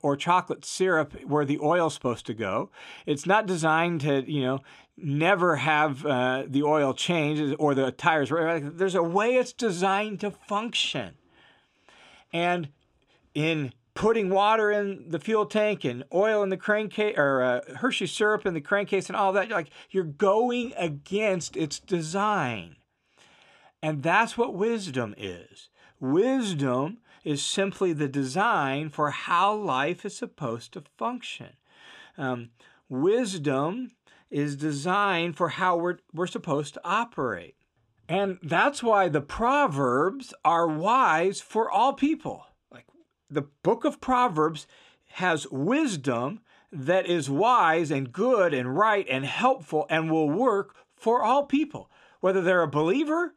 or chocolate syrup where the oil's supposed to go it's not designed to you know never have uh, the oil change or the tires there's a way it's designed to function and in putting water in the fuel tank and oil in the crankcase or uh, hershey syrup in the crankcase and all that like you're going against its design and that's what wisdom is wisdom is simply the design for how life is supposed to function um, wisdom is designed for how we're, we're supposed to operate and that's why the proverbs are wise for all people like the book of proverbs has wisdom that is wise and good and right and helpful and will work for all people whether they're a believer